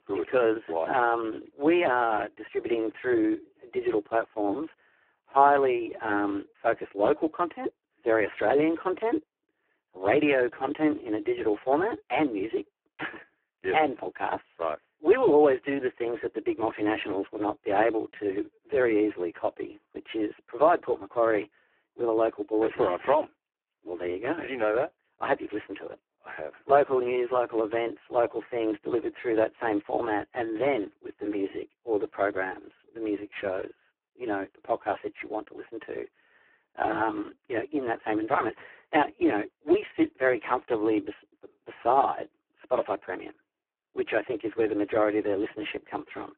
Good. because Why? Um, we are distributing through digital platforms. Highly um, focused local content, very Australian content, radio content in a digital format, and music, yes. and podcasts. Right. We will always do the things that the big multinationals will not be able to very easily copy, which is provide Port Macquarie with a local bulletin. That's where I'm from. Well, there you go. Did you know that? I hope you've listened to it. I have local news, local events, local things delivered through that same format, and then with the music or the programs, the music shows. You know the podcast that you want to listen to, um, you know, in that same environment. Now, you know, we sit very comfortably bes- b- beside Spotify Premium, which I think is where the majority of their listenership comes from.